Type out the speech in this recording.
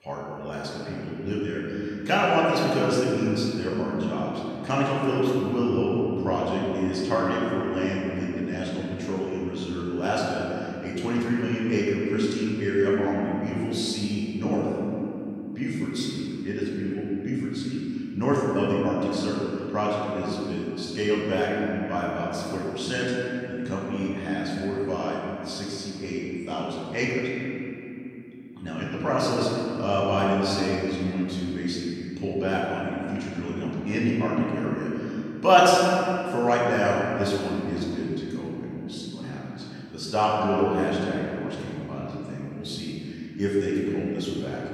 part of Alaska, people who live there, kind of want this because it means there are jobs. ConocoPhillips Willow Project is targeted for land within the National Petroleum Reserve, Alaska, a 23 million acre pristine area on the beautiful sea north, Beaufort Sea. It is beautiful, Beaufort Sea, north of the Arctic Circle. The project has been scaled back by about 40%, and the company has fortified 68,000 acres now in the process uh, biden is saying he's going to basically pull back on any future drilling up in the arctic area but for right now this one is good to go and we'll see what happens the stop willow hashtag of course came about as a thing and we'll see if they can hold this one back